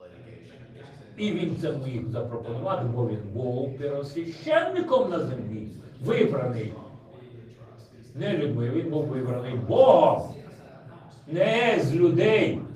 І він це мог запропонувати, бо він був пересвященником на землі, вибраний не людьми. Він був вибраний Богом, не з людей.